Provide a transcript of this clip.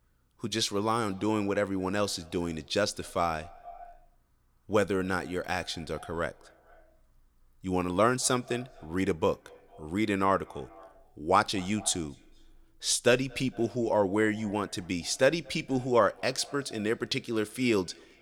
who just rely on doing what everyone else is doing to justify whether or not your actions are correct. You want to learn something? Read a book, read an article, watch a YouTube. Study people who are where you want to be, study people who are experts in their particular fields.